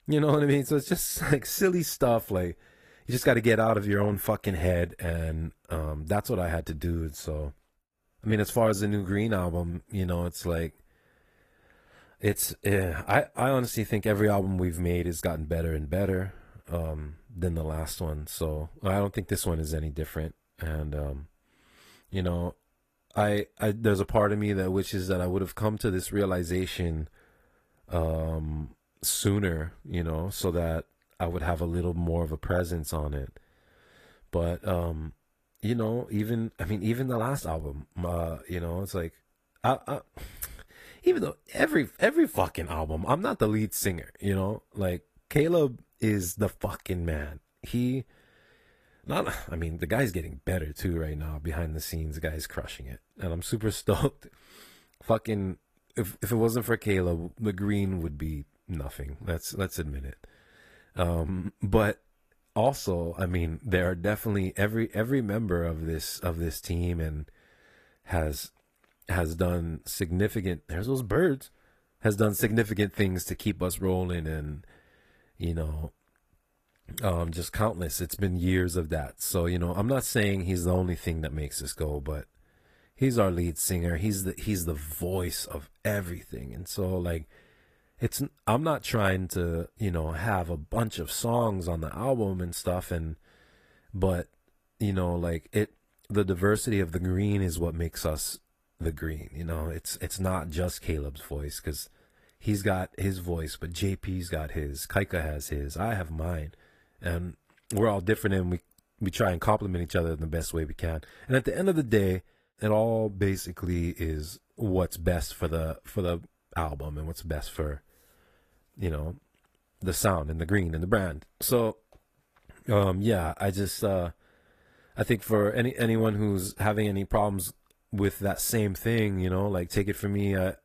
You know what I mean?" So it's just like silly stuff. Like you just got to get out of your own fucking head, and um, that's what I had to do. So, I mean, as far as the new Green album, you know, it's like, it's yeah, I I honestly think every album we've made has gotten better and better um, than the last one. So I don't think this one is any different, and um, you know. I, I there's a part of me that which is that i would have come to this realization um sooner you know so that i would have a little more of a presence on it but um you know even i mean even the last album uh you know it's like I, I even though every every fucking album i'm not the lead singer you know like caleb is the fucking man he i mean the guy's getting better too right now behind the scenes the guy's crushing it and i'm super stoked fucking if, if it wasn't for kayla the green would be nothing let's let's admit it um, but also i mean there are definitely every every member of this of this team and has has done significant there's those birds has done significant things to keep us rolling and you know um just countless it's been years of that so you know i'm not saying he's the only thing that makes us go but he's our lead singer he's the he's the voice of everything and so like it's i'm not trying to you know have a bunch of songs on the album and stuff and but you know like it the diversity of the green is what makes us the green you know it's it's not just Caleb's voice cuz he's got his voice but JP's got his Kaika has his i have mine and we're all different, and we we try and complement each other in the best way we can. And at the end of the day, it all basically is what's best for the for the album, and what's best for you know the sound and the green and the brand. So um, yeah, I just uh, I think for any anyone who's having any problems with that same thing, you know, like take it from me, uh,